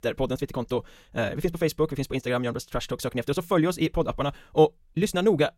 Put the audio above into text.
poddens Twitterkonto. Vi finns på Facebook, vi finns på Instagram, Trash Trashtalk söker ni efter och så följ oss i poddapparna. Och Lyssna noga